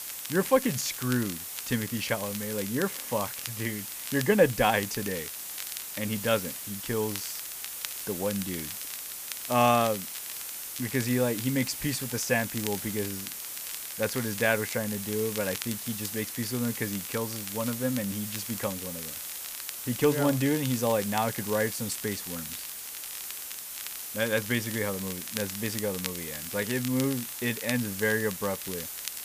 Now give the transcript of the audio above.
you're fucking screwed, Timothy Chalamet. Like you're fucked, dude. You're gonna die today, and he doesn't. He kills the one dude, uh, because he like he makes peace with the sand people because that's what his dad was trying to do. But I think he just makes peace with them because he kills one of them and he just becomes one of them. He kills yeah. one dude, and he's all like, "Now I could ride some space worms." That, that's basically how the movie. That's basically how the movie ends. Like it, moved, it ends very abruptly,